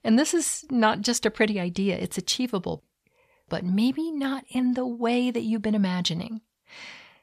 And this is not just a pretty idea, it's achievable, but maybe not in the way that you've been imagining.